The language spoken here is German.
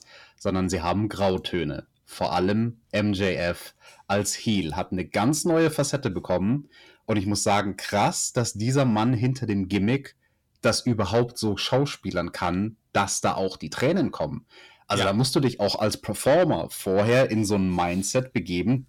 sondern sie haben Grautöne. Vor allem MJF als Heel hat eine ganz neue Facette bekommen, und ich muss sagen krass, dass dieser Mann hinter dem Gimmick das überhaupt so schauspielern kann, dass da auch die Tränen kommen. Also ja. da musst du dich auch als Performer vorher in so ein Mindset begeben,